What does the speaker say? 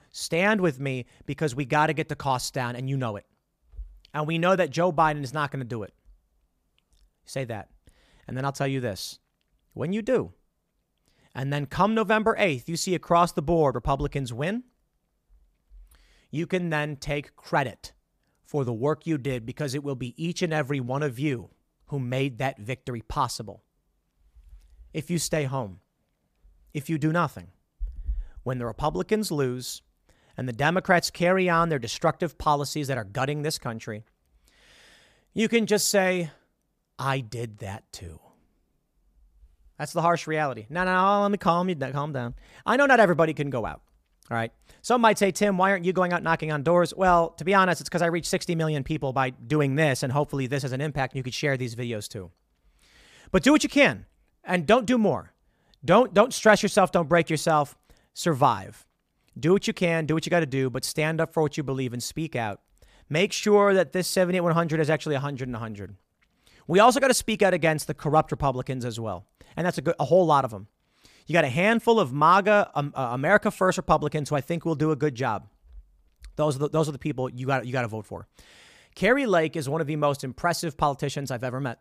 stand with me because we got to get the costs down and you know it. And we know that Joe Biden is not going to do it. Say that. And then I'll tell you this when you do, and then come November 8th, you see across the board Republicans win, you can then take credit for the work you did because it will be each and every one of you who made that victory possible. If you stay home, if you do nothing, when the Republicans lose and the Democrats carry on their destructive policies that are gutting this country, you can just say, I did that too. That's the harsh reality. No, no, no let me calm you down, calm down. I know not everybody can go out, all right? Some might say, Tim, why aren't you going out knocking on doors? Well, to be honest, it's because I reached 60 million people by doing this, and hopefully this has an impact and you could share these videos too. But do what you can and don't do more. Don't don't stress yourself. Don't break yourself. Survive. Do what you can. Do what you got to do. But stand up for what you believe and speak out. Make sure that this 78100 is actually 100 and 100. We also got to speak out against the corrupt Republicans as well. And that's a, good, a whole lot of them. You got a handful of MAGA um, uh, America first Republicans who I think will do a good job. Those are the, those are the people you got. You got to vote for. Kerry Lake is one of the most impressive politicians I've ever met.